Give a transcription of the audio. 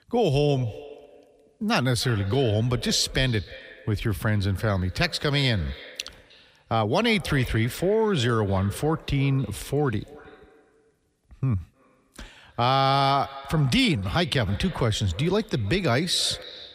go home? Not necessarily go home, but just spend it with your friends and family. Text coming in 1 833 401 1440. From Dean. Hi, Kevin. Two questions. Do you like the big ice